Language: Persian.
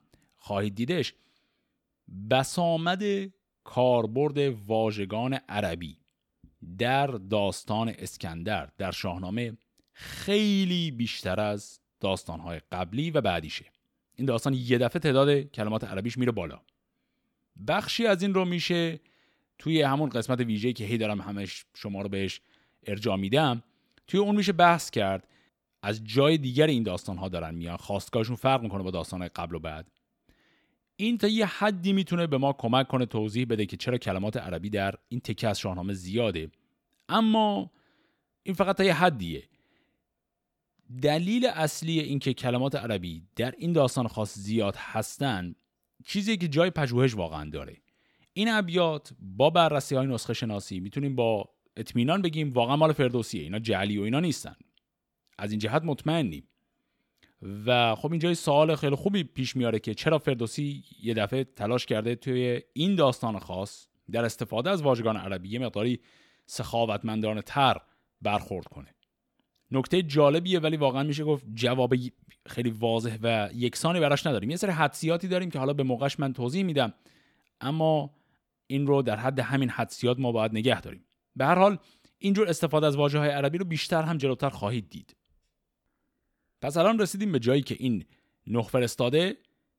خواهید دیدش بسامد کاربرد واژگان عربی در داستان اسکندر در شاهنامه خیلی بیشتر از داستانهای قبلی و بعدیشه این داستان یه دفعه تعداد کلمات عربیش میره بالا بخشی از این رو میشه توی همون قسمت ویژه که هی دارم همش شما رو بهش ارجاع میدم توی اون میشه بحث کرد از جای دیگر این داستان ها دارن میان خواستگاهشون فرق میکنه با داستان قبل و بعد این تا یه حدی میتونه به ما کمک کنه توضیح بده که چرا کلمات عربی در این تکه از شاهنامه زیاده اما این فقط تا یه حدیه حد دلیل اصلی اینکه کلمات عربی در این داستان خاص زیاد هستن چیزی که جای پژوهش واقعا داره این ابیات با بررسی های نسخه شناسی میتونیم با اطمینان بگیم واقعا مال فردوسیه اینا جعلی و اینا نیستن از این جهت مطمئنیم و خب اینجای ای سوال خیلی خوبی پیش میاره که چرا فردوسی یه دفعه تلاش کرده توی این داستان خاص در استفاده از واژگان عربی یه مقداری سخاوتمندانه تر برخورد کنه نکته جالبیه ولی واقعا میشه گفت جواب خیلی واضح و یکسانی براش نداریم یه سری حدسیاتی داریم که حالا به موقعش من توضیح میدم اما این رو در حد همین حدسیات ما باید نگه داریم به هر حال اینجور استفاده از واجه های عربی رو بیشتر هم جلوتر خواهید دید پس الان رسیدیم به جایی که این نخفرستاده فرستاده